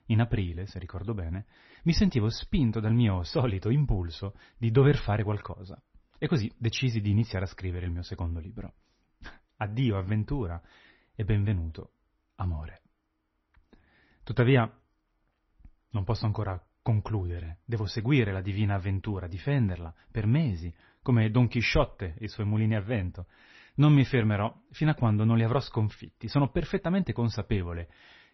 in aprile, se ricordo bene, mi sentivo spinto dal mio solito impulso di dover fare qualcosa. E così decisi di iniziare a scrivere il mio secondo libro. Addio, avventura e benvenuto, amore. Tuttavia, non posso ancora. Concludere. Devo seguire la divina avventura, difenderla per mesi, come Don Chisciotte e i suoi mulini a vento. Non mi fermerò fino a quando non li avrò sconfitti. Sono perfettamente consapevole